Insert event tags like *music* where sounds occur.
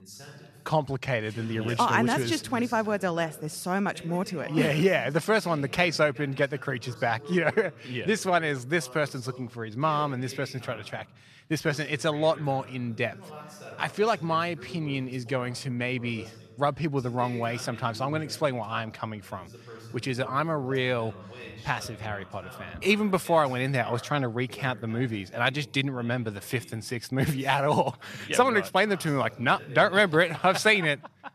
complicated than the original. Oh, and which that's was, just 25 words or less. There's so much more to it. Yeah, yeah. The first one, the case opened, get the creatures back. You know? Yeah. This one is this person's looking for his mom and this person's trying to track this person. It's a lot more in-depth. I feel like my opinion is going to maybe rub people the wrong way sometimes. So I'm going to explain where I'm coming from, which is that I'm a real passive harry potter fan even before i went in there i was trying to recount the movies and i just didn't remember the fifth and sixth movie at all yeah, someone explained right. them to me like no nope, don't remember it i've seen *laughs* it